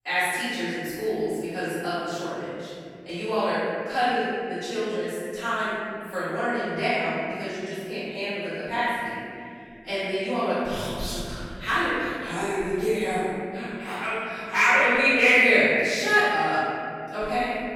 as teachers in schools because of the shortage and you all are cutting the children's time for learning down because you just can't handle the capacity and then you all are like how did how did we get here how, how did we get here but shut up okay